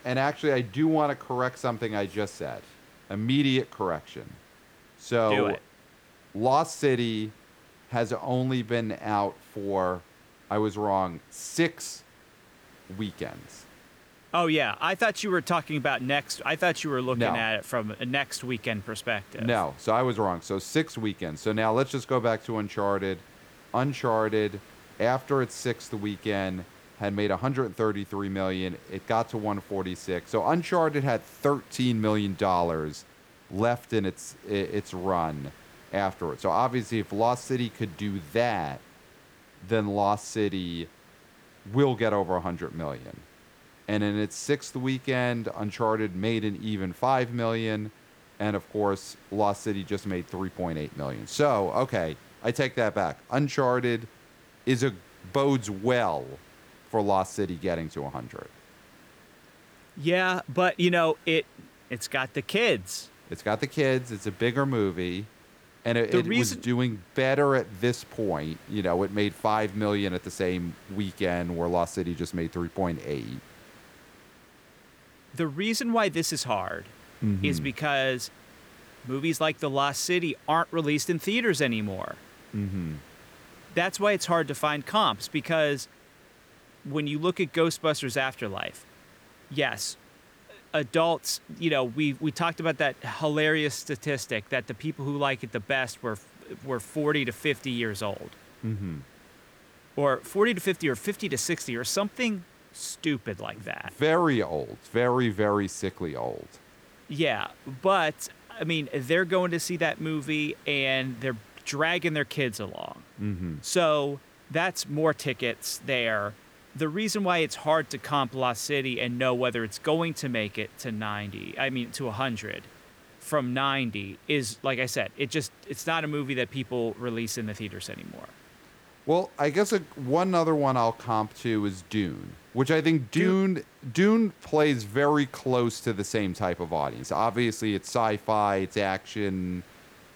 and actually i do want to correct something i just said immediate correction so do it. lost city has only been out for i was wrong 6 weekends oh yeah i thought you were talking about next i thought you were looking no. at it from a next weekend perspective no so i was wrong so 6 weekends so now let's just go back to uncharted Uncharted, after its sixth weekend, had made 133 million. It got to 146. So Uncharted had 13 million dollars left in its its run afterwards. So obviously, if Lost City could do that, then Lost City will get over 100 million. And in its sixth weekend, Uncharted made an even five million. And of course, Lost City just made 3.8 million. So okay. I take that back. Uncharted is a bodes well for Lost City getting to a hundred. Yeah, but you know, it it's got the kids. It's got the kids. It's a bigger movie. And it, it reason, was doing better at this point. You know, it made five million at the same weekend where Lost City just made 3.8. The reason why this is hard mm-hmm. is because movies like The Lost City aren't released in theaters anymore. Mm-hmm. That's why it's hard to find comps because when you look at Ghostbusters Afterlife, yes, adults, you know, we, we talked about that hilarious statistic that the people who like it the best were, were 40 to 50 years old. Mm hmm. Or 40 to 50 or 50 to 60 or something stupid like that. Very old, very, very sickly old. Yeah. But I mean, they're going to see that movie and they're dragging their kids along. Mm-hmm. So that's more tickets there. The reason why it's hard to comp Lost City and know whether it's going to make it to 90, I mean, to 100 from 90 is like I said, it just it's not a movie that people release in the theaters anymore. Well, I guess a, one other one I'll comp to is Dune, which I think Dune, Dune Dune plays very close to the same type of audience. Obviously, it's sci-fi, it's action,